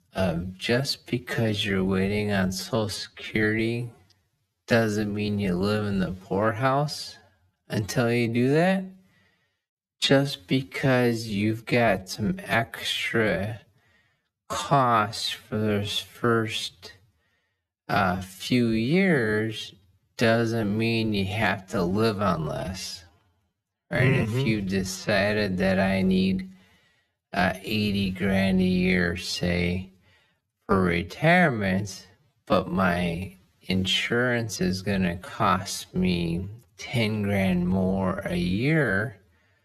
of just because you're waiting on Social Security doesn't mean you live in the poorhouse until you do that. Just because you've got some extra costs for those first uh, few years doesn't mean you have to live on less. Right? Mm-hmm. If you've decided that I need uh, eighty grand a year, say, for retirement but my insurance is going to cost me 10 grand more a year